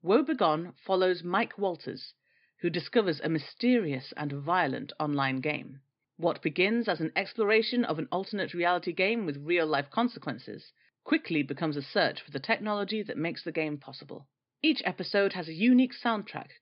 Woe Begone follows Mike Walters, who discovers a mysterious and violent online game? What begins as an exploration of an alternate reality game with real-life consequences quickly becomes a search for the technology that makes the game possible. Each episode has a unique soundtrack